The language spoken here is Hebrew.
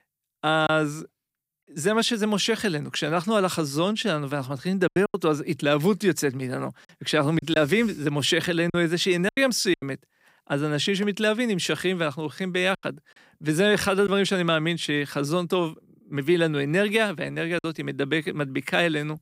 אז... זה מה שזה מושך אלינו, כשאנחנו על החזון שלנו ואנחנו מתחילים לדבר אותו, אז התלהבות יוצאת מאתנו. וכשאנחנו מתלהבים, זה מושך אלינו איזושהי אנרגיה מסוימת. אז אנשים שמתלהבים נמשכים ואנחנו הולכים ביחד. וזה אחד הדברים שאני מאמין שחזון טוב מביא לנו אנרגיה, והאנרגיה הזאת היא מדביקה אלינו